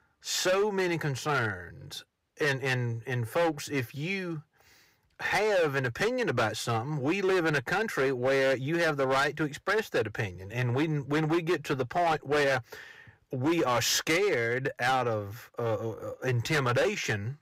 So many concerns, and, and and folks, if you have an opinion about something, we live in a country where you have the right to express that opinion. And we when we get to the point where we are scared out of uh, intimidation